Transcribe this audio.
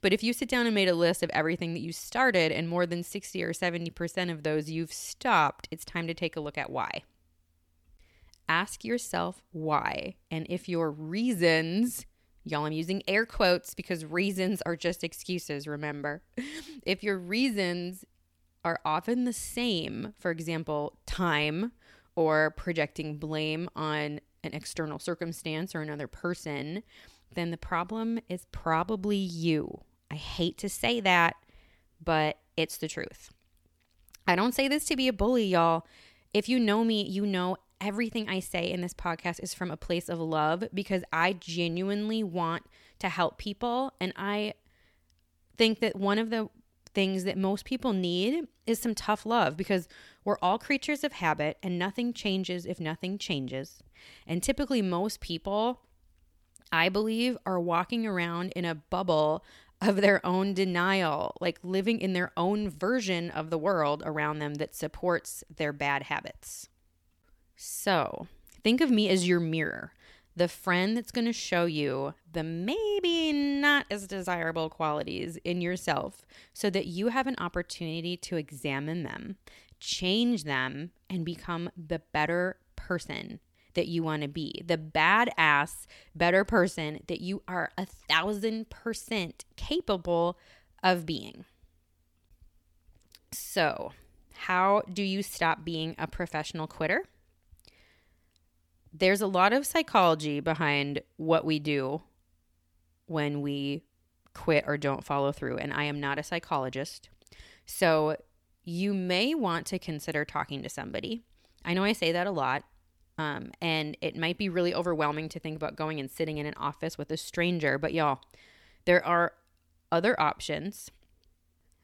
But if you sit down and made a list of everything that you started and more than 60 or 70% of those you've stopped, it's time to take a look at why. Ask yourself why. And if your reasons, y'all, I'm using air quotes because reasons are just excuses, remember. If your reasons are often the same, for example, time or projecting blame on an external circumstance or another person, then the problem is probably you. I hate to say that, but it's the truth. I don't say this to be a bully, y'all. If you know me, you know everything. Everything I say in this podcast is from a place of love because I genuinely want to help people. And I think that one of the things that most people need is some tough love because we're all creatures of habit and nothing changes if nothing changes. And typically, most people, I believe, are walking around in a bubble of their own denial, like living in their own version of the world around them that supports their bad habits. So, think of me as your mirror, the friend that's going to show you the maybe not as desirable qualities in yourself so that you have an opportunity to examine them, change them, and become the better person that you want to be, the badass, better person that you are a thousand percent capable of being. So, how do you stop being a professional quitter? there's a lot of psychology behind what we do when we quit or don't follow through and i am not a psychologist so you may want to consider talking to somebody i know i say that a lot um, and it might be really overwhelming to think about going and sitting in an office with a stranger but y'all there are other options